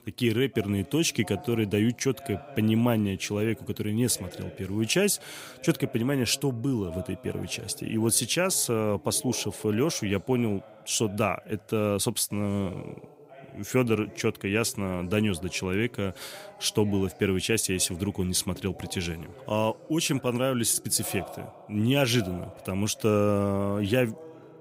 такие рэперные точки которые дают четкое понимание человеку который не смотрел первую часть четкое понимание что было в этой первой части и вот сейчас послушав лешу я понял что да это собственно федор четко ясно донес до человека что было в первой части если вдруг он не смотрел притяжение очень понравились спецэффекты неожиданно потому что я